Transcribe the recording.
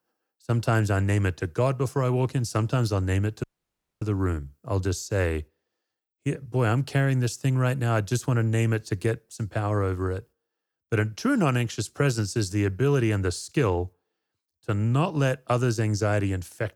Sometimes I name it to God before I walk in. Sometimes I'll name it to the room. I'll just say, yeah, "Boy, I'm carrying this thing right now. I just want to name it to get some power over it." but a true non-anxious presence is the ability and the skill to not let others' anxiety